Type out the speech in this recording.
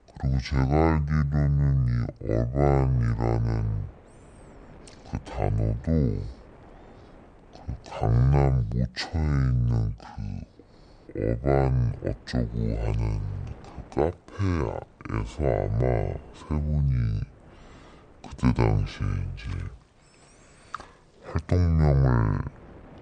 그리고 제가 알기로는 이 어반이라는 그 단어도 그 강남 모처에 있는 그 어반 어쩌고 하는 그 카페에서 아마 세 분이 그때 당시에 이제 활동명을